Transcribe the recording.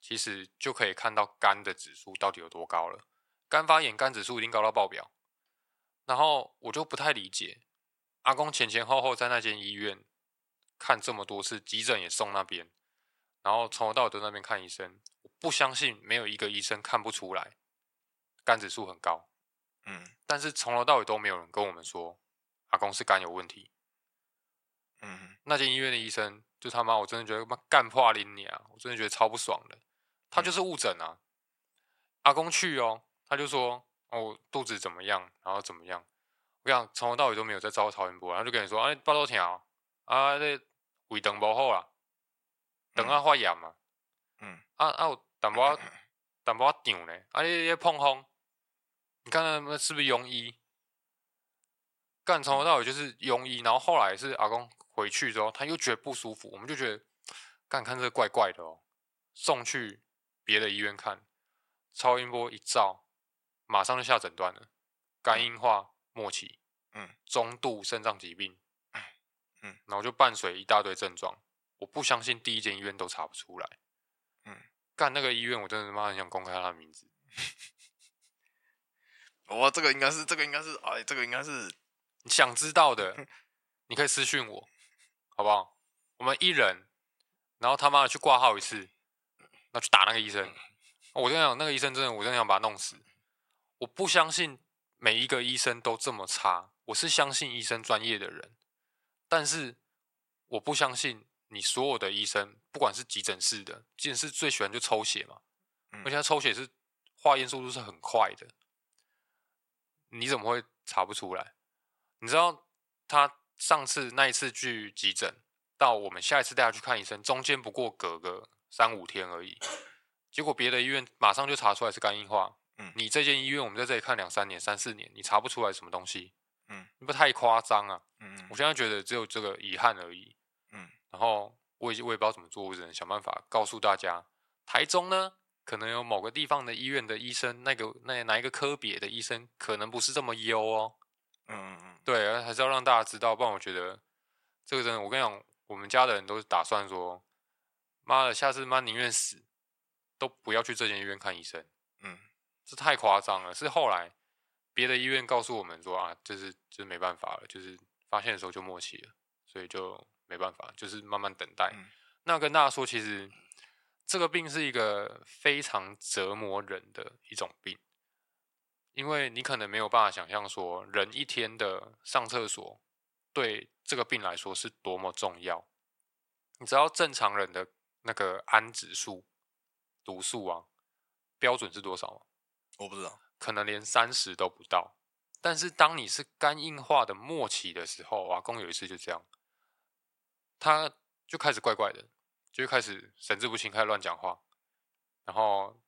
其实就可以看到肝的指数到底有多高了，肝发炎，肝指数一定高到爆表，然后我就不太理解。阿公前前后后在那间医院看这么多次，急诊也送那边，然后从头到尾都在那边看医生，我不相信没有一个医生看不出来，肝指数很高，嗯，但是从头到尾都没有人跟我们说阿公是肝有问题，嗯，那间医院的医生就他妈我真的觉得干怕淋你啊，我真的觉得超不爽的，他就是误诊啊，嗯、阿公去哦，他就说哦肚子怎么样，然后怎么样。我想从头到尾都没有在照超音波，然后就跟人说：“啊，报多少钱啊？啊，这胃灯不好啦，灯阿发炎嘛。”嗯，“啊啊，胆包胆包涨嘞，啊，你你在碰风，你看是不是庸医？干从头到尾就是庸医。然后后来是阿公回去之后，他又觉得不舒服，我们就觉得干看这個怪怪的哦，送去别的医院看，超音波一照，马上就下诊断了，肝硬化。嗯”末期，嗯，中度肾脏疾病嗯，嗯，然后就伴随一大堆症状，我不相信第一间医院都查不出来，嗯，干那个医院，我真的是妈很想公开他的名字。我这个应该是，这个应该是，哎，这个应该是你想知道的，嗯、你可以私信我，好不好？我们一人，然后他妈的去挂号一次，那去打那个医生，嗯哦、我就想那个医生真的，我真的想把他弄死，我不相信。每一个医生都这么差，我是相信医生专业的人，但是我不相信你所有的医生，不管是急诊室的，急诊室最喜欢就抽血嘛，而且他抽血是化验速度是很快的，你怎么会查不出来？你知道他上次那一次去急诊，到我们下一次带他去看医生，中间不过隔个三五天而已，结果别的医院马上就查出来是肝硬化。嗯、你这间医院我们在这里看两三年、三四年，你查不出来什么东西，嗯，你不太夸张啊，嗯,嗯，我现在觉得只有这个遗憾而已，嗯，然后我已我也不知道怎么做，我只能想办法告诉大家，台中呢可能有某个地方的医院的医生，那个那哪一个科别的医生可能不是这么优哦、喔，嗯,嗯嗯，对，还是要让大家知道，不然我觉得这个人，我跟你讲，我们家的人都是打算说，妈的，下次妈宁愿死，都不要去这间医院看医生，嗯。是太夸张了，是后来别的医院告诉我们说啊，就是就是没办法了，就是发现的时候就末期了，所以就没办法，就是慢慢等待。嗯、那跟大家说，其实这个病是一个非常折磨人的一种病，因为你可能没有办法想象说，人一天的上厕所对这个病来说是多么重要。你知道正常人的那个氨指数毒素啊标准是多少吗？我不知道，可能连三十都不到。但是当你是肝硬化的末期的时候，瓦公有一次就这样，他就开始怪怪的，就开始神志不清，开始乱讲话，然后